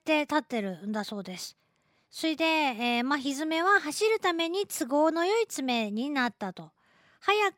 て立ってるんだそうです。それで、えー、まあ、ひずめは走るために都合の良い爪になったと。速